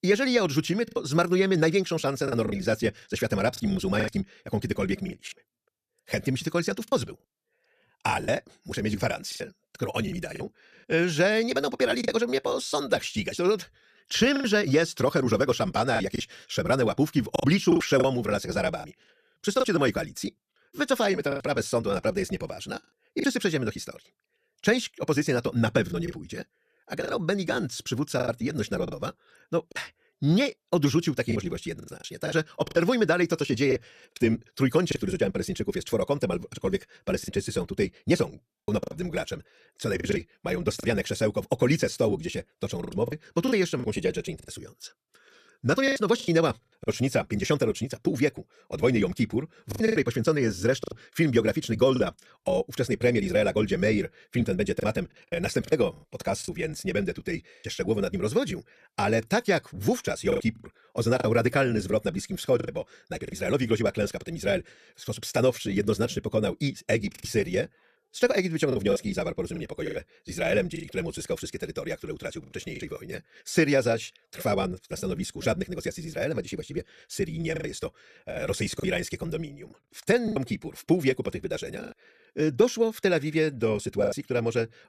Jeżeli je odrzucimy, to zmarnujemy największą szansę na normalizację ze światem arabskim, muzułmańskim, jaką kiedykolwiek mieliśmy. Chętnie bym mi się tych pozbył. Ale muszę mieć gwarancję, którą oni mi dają, że nie będą popierali tego, żeby mnie po sądach ścigać. No, no, czymże jest trochę różowego szampana i jakieś szemrane łapówki w obliczu przełomu w relacjach z Arabami? Przystąpcie do mojej koalicji, wycofajmy tę sprawę z sądu, ona naprawdę jest niepoważna i wszyscy przejdziemy do historii. Część opozycji na to na pewno nie pójdzie, a generał Benny Gantz, przywódca partii Jedność Narodowa, no, nie odrzucił takiej możliwości jednoznacznie. Także obserwujmy dalej to, co się dzieje w tym trójkącie, który z udziałem palestyńczyków jest czworokątem, aczkolwiek palestyńczycy są tutaj, nie są pełnoprawnym graczem, co najwyżej mają dostawiane krzesełko w okolice stołu, gdzie się toczą rozmowy, bo tutaj jeszcze mogą się dziać rzeczy interesujące. Natomiast no właśnie minęła rocznica, 50. rocznica, pół wieku od wojny Jom wojny, której poświęcony jest zresztą film biograficzny Golda o ówczesnej premier Izraela Goldie Meir. Film ten będzie tematem następnego podcastu, więc nie będę tutaj się szczegółowo nad nim rozwodził. Ale tak jak wówczas Yom Kippur oznaczał radykalny zwrot na Bliskim Wschodzie, bo najpierw Izraelowi groziła klęska, potem Izrael w sposób stanowczy, jednoznaczny pokonał i Egipt, i Syrię. Z czego Egipt wyciągnął wnioski i zawarł porozumienie pokojowe z Izraelem, dzięki któremu odzyskał wszystkie terytoria, które utracił we wcześniejszej wojnie. Syria zaś trwała na stanowisku żadnych negocjacji z Izraelem, a dzisiaj właściwie Syrii nie ma, jest to rosyjsko-irańskie kondominium. W ten Jom Kippur, w pół wieku po tych wydarzeniach. Doszło w Tel Awiwie do sytuacji, która może